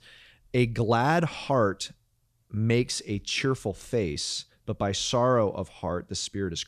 a glad heart makes a cheerful face but by sorrow of heart the spirit is